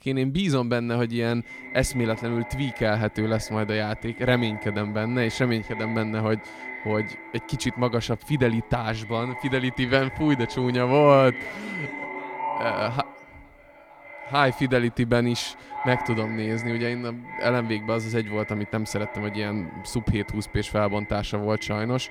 Én bízom benne, hogy ilyen eszméletlenül tweakelhető lesz majd a játék. Reménykedem benne, és reménykedem benne, hogy, hogy egy kicsit magasabb fidelitásban, fidelitiben, fúj de a csúnya a volt. A High Fidelity-ben is meg tudom nézni. Ugye én elemvégbe az az egy volt, amit nem szerettem, hogy ilyen sub 720 p felbontása volt, sajnos.